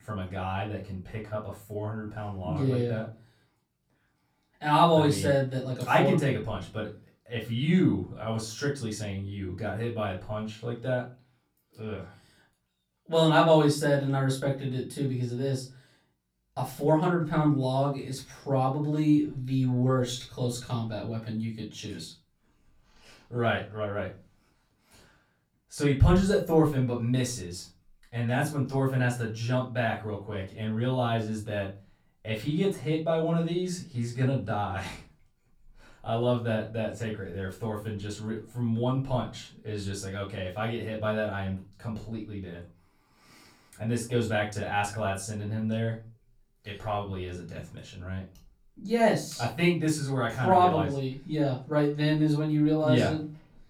from a guy that can pick up a 400-pound log yeah, like yeah. that, and I've always I mean, said that like a four- I can take a punch, but. If you, I was strictly saying you, got hit by a punch like that. Ugh. Well, and I've always said, and I respected it too because of this a 400 pound log is probably the worst close combat weapon you could choose. Right, right, right. So he punches at Thorfinn but misses. And that's when Thorfinn has to jump back real quick and realizes that if he gets hit by one of these, he's going to die. I love that that take right there. If Thorfinn just re- from one punch is just like okay, if I get hit by that, I am completely dead. And this goes back to Askeladd sending him there. It probably is a death mission, right? Yes, I think this is where I kind of realized. Yeah, right then is when you realize yeah. it.